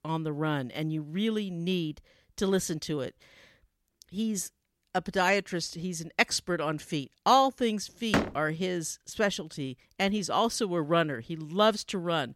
on the run and you really need to listen to it he's a podiatrist he's an expert on feet all things feet are his specialty and he's also a runner he loves to run